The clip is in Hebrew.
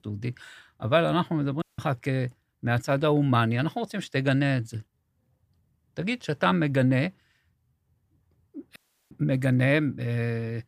אודי, אבל אנחנו מדברים עליך מהצד ההומני, אנחנו רוצים שתגנה את זה. תגיד שאתה מגנה, מגנה אה,